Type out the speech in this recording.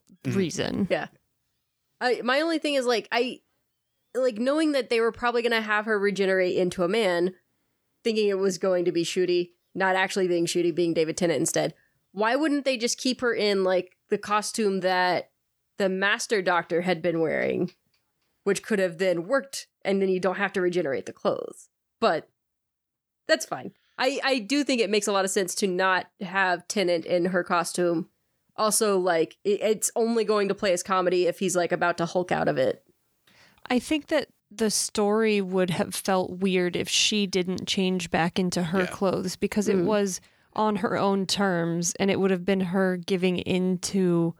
reason yeah I, my only thing is like i like knowing that they were probably going to have her regenerate into a man thinking it was going to be shooty not actually being shooty being david tennant instead why wouldn't they just keep her in like the costume that the master doctor had been wearing which could have then worked and then you don't have to regenerate the clothes but that's fine I, I do think it makes a lot of sense to not have Tennant in her costume. Also, like, it, it's only going to play as comedy if he's like about to hulk out of it. I think that the story would have felt weird if she didn't change back into her yeah. clothes because mm-hmm. it was on her own terms and it would have been her giving into